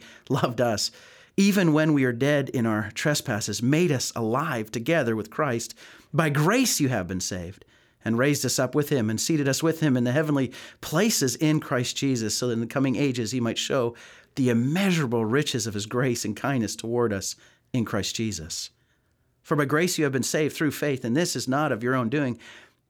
loved us. Even when we are dead in our trespasses, made us alive together with Christ. By grace you have been saved, and raised us up with him, and seated us with him in the heavenly places in Christ Jesus, so that in the coming ages he might show the immeasurable riches of his grace and kindness toward us in Christ Jesus. For by grace you have been saved through faith, and this is not of your own doing.